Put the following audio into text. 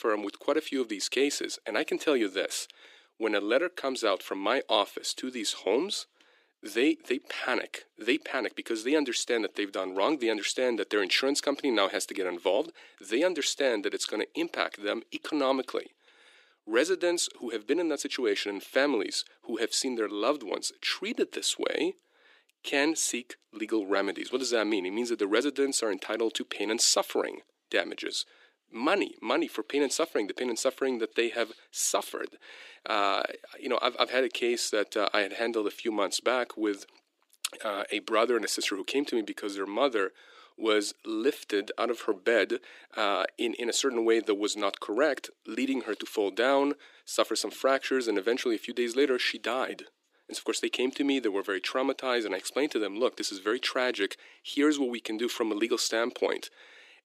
with quite a few of these cases. And I can tell you this when a letter comes out from my office to these homes, they, they panic. They panic because they understand that they've done wrong. They understand that their insurance company now has to get involved. They understand that it's going to impact them economically. Residents who have been in that situation and families who have seen their loved ones treated this way can seek legal remedies. What does that mean? It means that the residents are entitled to pain and suffering damages. Money, money for pain and suffering, the pain and suffering that they have suffered. Uh, you know, I've, I've had a case that uh, I had handled a few months back with uh, a brother and a sister who came to me because their mother. Was lifted out of her bed uh, in, in a certain way that was not correct, leading her to fall down, suffer some fractures, and eventually, a few days later, she died. And so, of course, they came to me, they were very traumatized, and I explained to them, Look, this is very tragic. Here's what we can do from a legal standpoint.